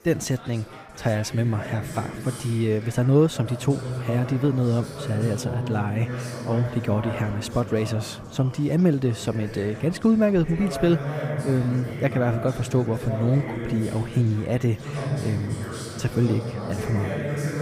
den sætning tager jeg altså med mig herfra, fordi hvis der er noget, som de to her, de ved noget om, så er det altså at lege. Og det gjorde de her med Spot Racers, som de anmeldte som et ganske udmærket mobilspil. Jeg kan i hvert fald godt forstå, hvorfor nogen kunne blive afhængige af det. Selvfølgelig ikke alt for meget.